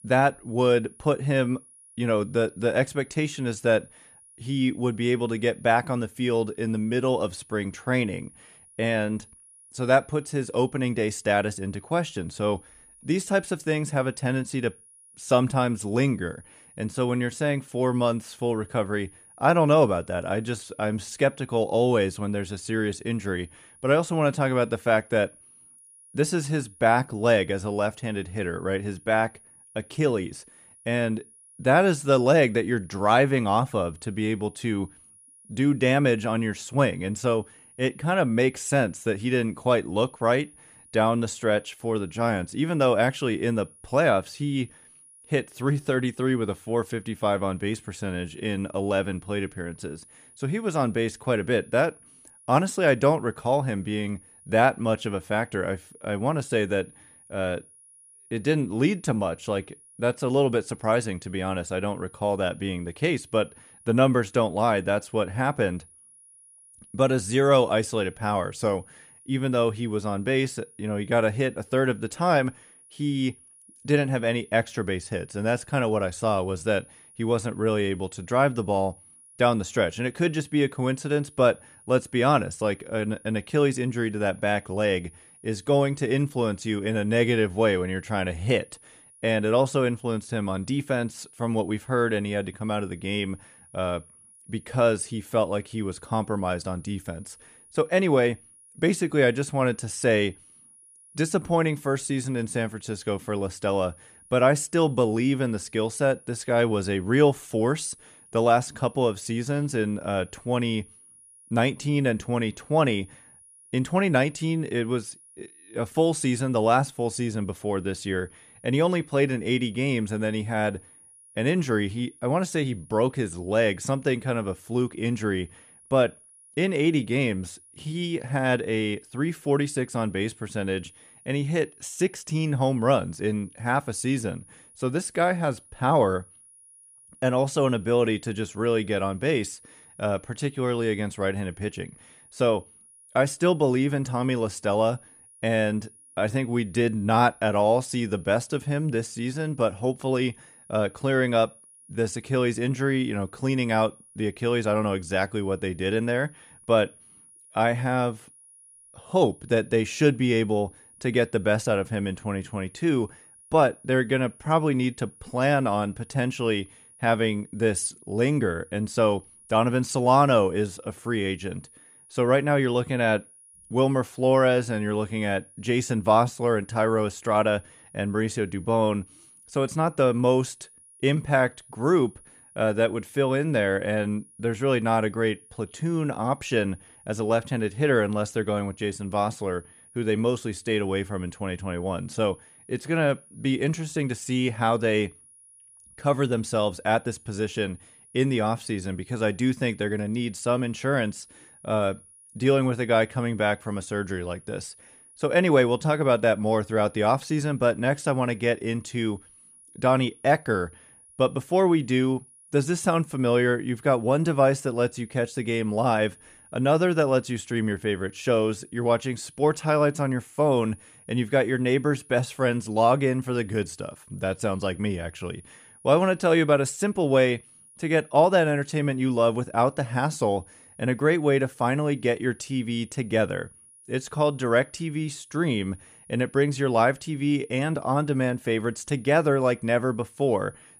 that would put him, you know, the, the expectation is that he would be able to get back on the field in the middle of spring training. And so that puts his opening day status into question. So these types of things have a tendency to sometimes linger. And so when you're saying four months full recovery, I don't know about that. I just, I'm skeptical always when there's a serious injury. But I also wanna talk about the fact that this is his back leg as a left handed hitter, right? His back Achilles. And that is the leg that you're driving off of to be able to do damage on your swing. And so, it kind of makes sense that he didn't quite look right down the stretch for the Giants, even though actually in the playoffs he hit 333 with a 455 on base percentage in 11 plate appearances. So he was on base quite a bit. That honestly, I don't recall him being that much of a factor. I, I want to say that uh, it didn't lead to much. Like, that's a little bit surprising to be honest. I don't recall that being the case, but the numbers don't lie. That's what happened but a zero isolated power. So even though he was on base, you know, he got a hit a third of the time. He didn't have any extra base hits. And that's kind of what I saw was that he wasn't really able to drive the ball down the stretch. And it could just be a coincidence, but let's be honest, like an, an Achilles injury to that back leg is going to influence you in a negative way when you're trying to hit. And it also influenced him on defense from what we've heard. And he had to come out of the game, uh, because he felt like he was compromised on defense. So, anyway, basically, I just wanted to say disappointing first season in San Francisco for LaStella, but I still believe in the skill set. This guy was a real force the last couple of seasons in uh, 2019 and 2020. In 2019, it was a full season, the last full season before this year, and he only played in 80 games and then he had. An injury he i want to say he broke his leg something kind of a fluke injury but in 80 games he had a 346 on base percentage and he hit 16 home runs in half a season so this guy has power and also an ability to just really get on base uh, particularly against right-handed pitching so i still believe in tommy lastella and i think we did not at all see the best of him this season but hopefully uh, clearing up this Achilles injury, you know, cleaning out the Achilles. I don't know exactly what they did in there, but I have hope that they should be able to get the best out of him in 2022. But they're going to probably need to plan on potentially having this linger. And so Donovan Solano is a free agent. So right now you're looking at Wilmer Flores and you're looking at Jason Vossler and Tyro Estrada and Mauricio Dubon. So, it's not the most impact group uh, that would fill in there. And there's really not a great platoon option as a left-handed hitter unless they're going with Jason Vossler, who they mostly stayed away from in 2021. So, it's going to be interesting to see how they cover themselves at this position in the offseason because I do think they're going to need some insurance uh, dealing with a guy coming back from a surgery like this. So, anyway, we'll talk about that more throughout the offseason. But next, I want to get into. Donnie Ecker, but before we do, does this sound familiar? You've got one device that lets you catch the game live, another that lets you stream your favorite shows, you're watching sports highlights on your phone, and you've got your neighbor's best friends log in for the good stuff. That sounds like me, actually. Well, I want to tell you about a simple way to get all that entertainment you love without the hassle, and a great way to finally get your TV together. It's called DirecTV Stream. And it brings your live TV and on demand favorites together like never before.